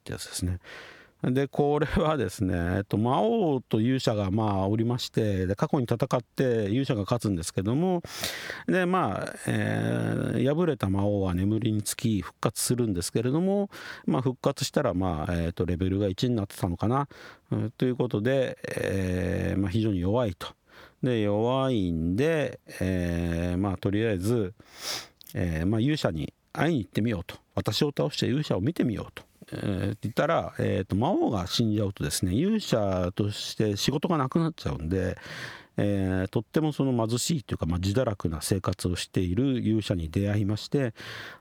ってやつですね。で、これはですね、えっと、魔王と勇者がまあおりましてで過去に戦って勇者が勝つんですけどもで、まあ、えー、敗れた魔王は眠りにつき復活するんですけれどもまあ、復活したら、まあえー、とレベルが1になってたのかなということで、えーまあ、非常に弱いとで、弱いんで、えー、まあ、とりあえず、えーまあ、勇者に会いに行ってみようと私を倒して勇者を見てみようと。って言っ言たら、えー、と魔王が死んじゃうとですね勇者として仕事がなくなっちゃうんで、えー、とってもその貧しいというか自、まあ、堕落な生活をしている勇者に出会いまして